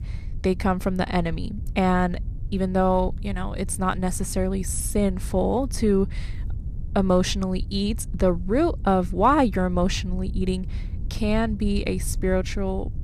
they come from the enemy and even though you know it's not necessarily sinful to emotionally eat the root of why you're emotionally eating can be a spiritual